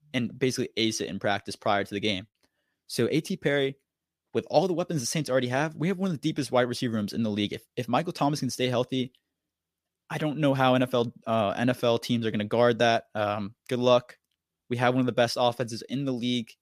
and basically ace it in practice prior to the game. So At Perry, with all the weapons the Saints already have, we have one of the deepest wide receiver rooms in the league. If if Michael Thomas can stay healthy, I don't know how NFL uh, NFL teams are going to guard that. Um, good luck. We have one of the best offenses in the league.